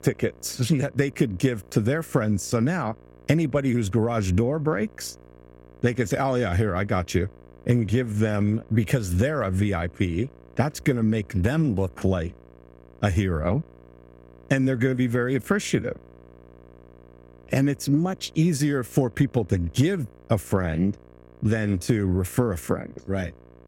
Tickets that they could give to their friends. So now anybody whose garage door breaks, they could say, Oh, yeah, here, I got you, and give them because they're a VIP. That's going to make them look like a hero and they're going to be very appreciative. And it's much easier for people to give a friend than to refer a friend. Right.